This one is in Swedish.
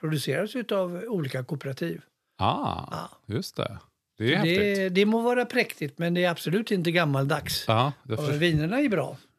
av olika kooperativ. Ah, ja. just det. Det är det, det må vara präktigt, men det är absolut inte gammaldags. Ah, för vinerna är bra. Jag